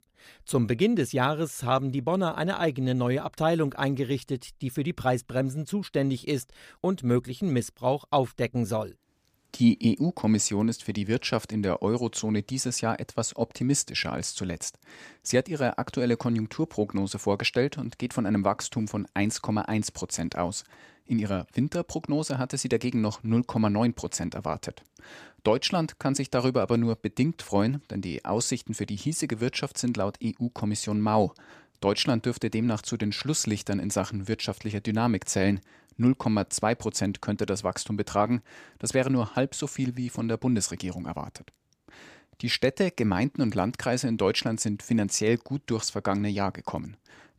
Zum Beginn des Jahres haben die Bonner eine eigene neue Abteilung eingerichtet, die für die Preisbremsen zuständig ist und möglichen Missbrauch aufdecken soll. Die EU-Kommission ist für die Wirtschaft in der Eurozone dieses Jahr etwas optimistischer als zuletzt. Sie hat ihre aktuelle Konjunkturprognose vorgestellt und geht von einem Wachstum von 1,1 Prozent aus. In ihrer Winterprognose hatte sie dagegen noch 0,9 Prozent erwartet. Deutschland kann sich darüber aber nur bedingt freuen, denn die Aussichten für die hiesige Wirtschaft sind laut EU-Kommission mau. Deutschland dürfte demnach zu den Schlusslichtern in Sachen wirtschaftlicher Dynamik zählen. 0,2 Prozent könnte das Wachstum betragen. Das wäre nur halb so viel wie von der Bundesregierung erwartet. Die Städte, Gemeinden und Landkreise in Deutschland sind finanziell gut durchs vergangene Jahr gekommen.